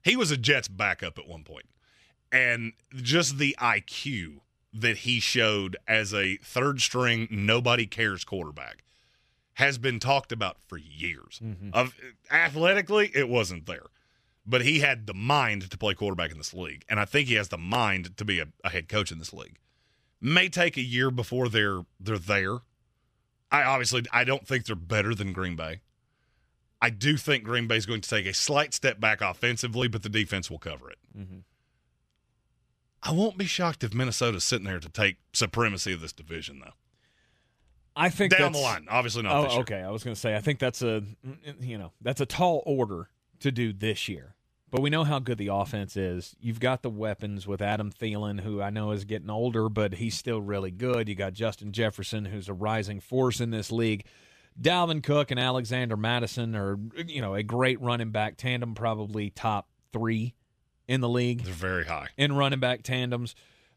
He was a Jets backup at one point. And just the IQ that he showed as a third string nobody cares quarterback has been talked about for years. Mm-hmm. Of athletically it wasn't there, but he had the mind to play quarterback in this league and I think he has the mind to be a, a head coach in this league. May take a year before they're they're there. I obviously I don't think they're better than Green Bay. I do think Green Bay is going to take a slight step back offensively, but the defense will cover it. Mm-hmm. I won't be shocked if Minnesota's sitting there to take supremacy of this division, though. I think down that's, the line, obviously not. Oh, this year. Okay, I was going to say I think that's a you know that's a tall order to do this year. But we know how good the offense is. You've got the weapons with Adam Thielen, who I know is getting older, but he's still really good. You got Justin Jefferson who's a rising force in this league. Dalvin Cook and Alexander Madison are, you know, a great running back tandem, probably top three in the league. They're very high. In running back tandems.